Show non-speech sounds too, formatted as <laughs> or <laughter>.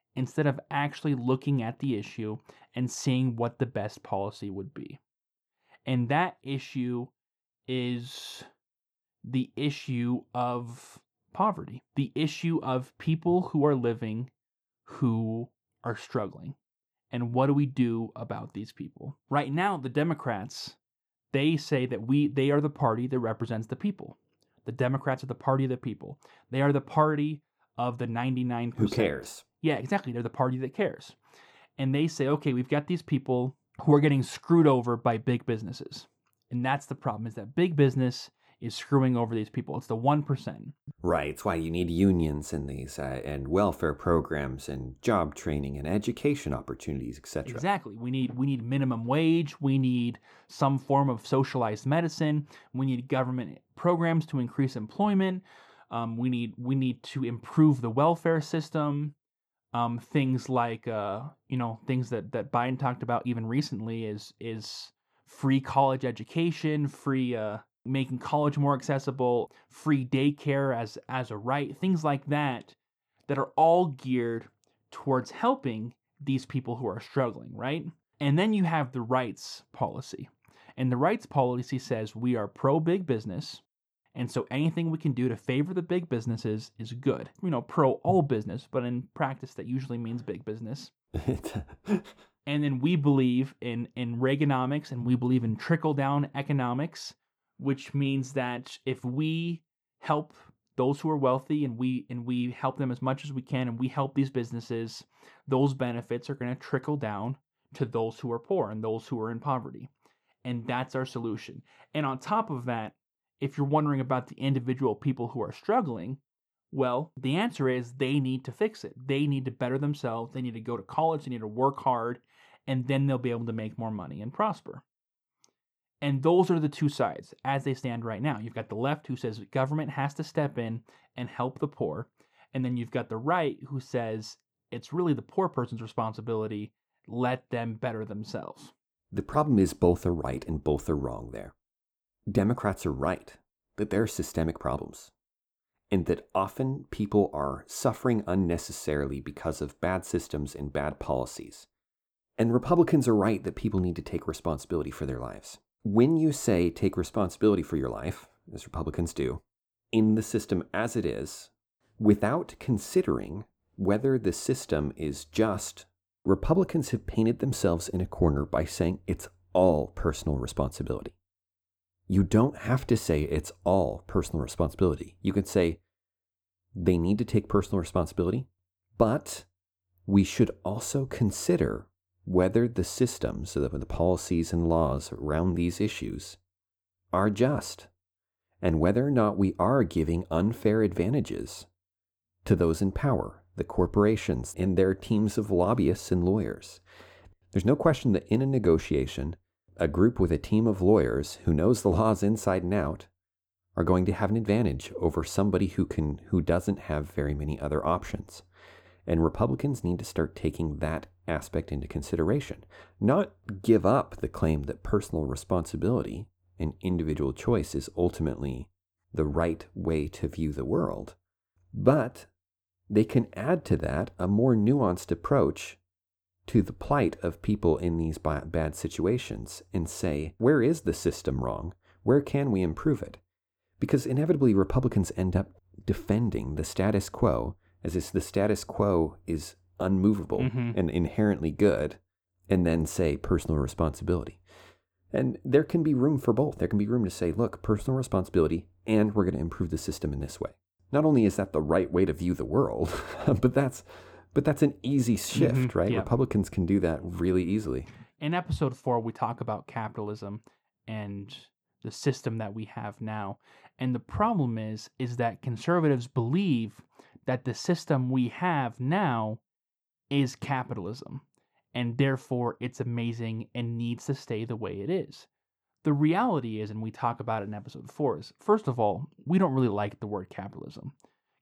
instead of actually looking at the issue and seeing what the best policy would be. And that issue is the issue of poverty, the issue of people who are living who are struggling and what do we do about these people right now the democrats they say that we they are the party that represents the people the democrats are the party of the people they are the party of the 99% who cares yeah exactly they're the party that cares and they say okay we've got these people who are getting screwed over by big businesses and that's the problem is that big business is screwing over these people it's the 1% right it's why you need unions and these uh, and welfare programs and job training and education opportunities etc exactly we need we need minimum wage we need some form of socialized medicine we need government programs to increase employment um, we need we need to improve the welfare system um, things like uh, you know things that that biden talked about even recently is is free college education free uh, making college more accessible free daycare as as a right things like that that are all geared towards helping these people who are struggling right and then you have the rights policy and the rights policy says we are pro big business and so, anything we can do to favor the big businesses is good. You know, pro all business, but in practice, that usually means big business. <laughs> and then we believe in in Reaganomics, and we believe in trickle down economics, which means that if we help those who are wealthy, and we and we help them as much as we can, and we help these businesses, those benefits are going to trickle down to those who are poor and those who are in poverty, and that's our solution. And on top of that. If you're wondering about the individual people who are struggling, well, the answer is they need to fix it. They need to better themselves. They need to go to college. They need to work hard. And then they'll be able to make more money and prosper. And those are the two sides as they stand right now. You've got the left who says government has to step in and help the poor. And then you've got the right who says it's really the poor person's responsibility. Let them better themselves. The problem is both are right and both are wrong there. Democrats are right that there are systemic problems and that often people are suffering unnecessarily because of bad systems and bad policies. And Republicans are right that people need to take responsibility for their lives. When you say take responsibility for your life, as Republicans do, in the system as it is, without considering whether the system is just, Republicans have painted themselves in a corner by saying it's all personal responsibility. You don't have to say it's all personal responsibility. You can say they need to take personal responsibility, but we should also consider whether the systems, the policies and laws around these issues, are just and whether or not we are giving unfair advantages to those in power, the corporations, and their teams of lobbyists and lawyers. There's no question that in a negotiation, a group with a team of lawyers who knows the laws inside and out are going to have an advantage over somebody who can who doesn't have very many other options and republicans need to start taking that aspect into consideration not give up the claim that personal responsibility and individual choice is ultimately the right way to view the world but they can add to that a more nuanced approach to the plight of people in these b- bad situations and say, where is the system wrong? Where can we improve it? Because inevitably, Republicans end up defending the status quo as if the status quo is unmovable mm-hmm. and inherently good, and then say, personal responsibility. And there can be room for both. There can be room to say, look, personal responsibility, and we're going to improve the system in this way. Not only is that the right way to view the world, <laughs> but that's but that's an easy shift mm-hmm. right yep. republicans can do that really easily in episode four we talk about capitalism and the system that we have now and the problem is is that conservatives believe that the system we have now is capitalism and therefore it's amazing and needs to stay the way it is the reality is and we talk about it in episode four is first of all we don't really like the word capitalism